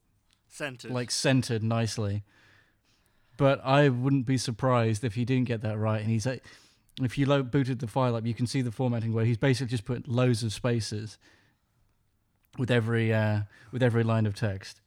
centered, like centered nicely. But I wouldn't be surprised if he didn't get that right. And he's like, if you lo- booted the file up, you can see the formatting where he's basically just put loads of spaces with every uh, with every line of text.